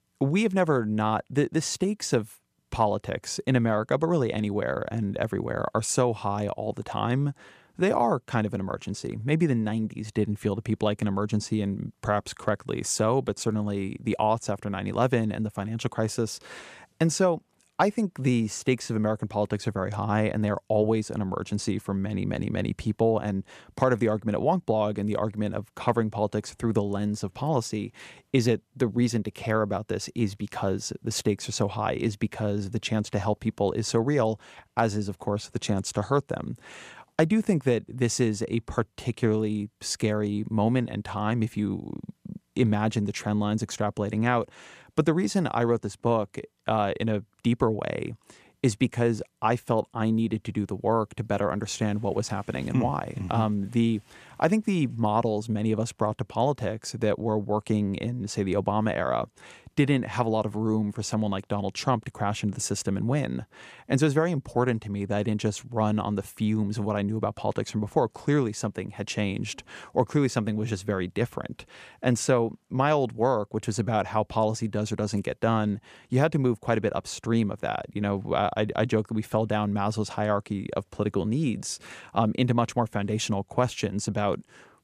we have never not the, the stakes of politics in america, but really anywhere and everywhere, are so high all the time. They are kind of an emergency. Maybe the 90s didn't feel to people like an emergency, and perhaps correctly so, but certainly the auths after 9 11 and the financial crisis. And so I think the stakes of American politics are very high, and they're always an emergency for many, many, many people. And part of the argument at Wonkblog and the argument of covering politics through the lens of policy is that the reason to care about this is because the stakes are so high, is because the chance to help people is so real, as is, of course, the chance to hurt them. I do think that this is a particularly scary moment and time if you imagine the trend lines extrapolating out. But the reason I wrote this book uh, in a deeper way. Is because I felt I needed to do the work to better understand what was happening and why. Mm-hmm. Um, the, I think the models many of us brought to politics that were working in, say, the Obama era, didn't have a lot of room for someone like Donald Trump to crash into the system and win. And so it's very important to me that I didn't just run on the fumes of what I knew about politics from before. Clearly something had changed, or clearly something was just very different. And so my old work, which was about how policy does or doesn't get done, you had to move quite a bit upstream of that. You know. Uh, I joke that we fell down Maslow's hierarchy of political needs um, into much more foundational questions about